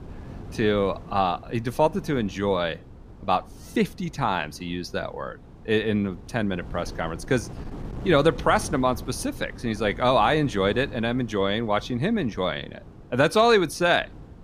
to uh, he defaulted to enjoy about 50 times he used that word in a 10 minute press conference because you know they're pressing him on specifics and he's like oh i enjoyed it and i'm enjoying watching him enjoying it and that's all he would say